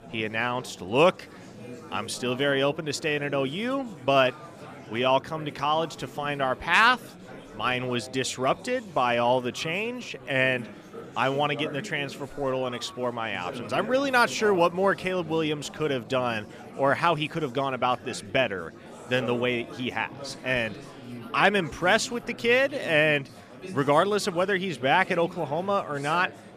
He announced, "Look, I'm still very open to staying at OU, but we all come to college to find our path. Mine was disrupted by all the change and I want to get in the transfer portal and explore my options. I'm really not sure what more Caleb Williams could have done or how he could have gone about this better than the way he has. And I'm impressed with the kid and regardless of whether he's back at Oklahoma or not,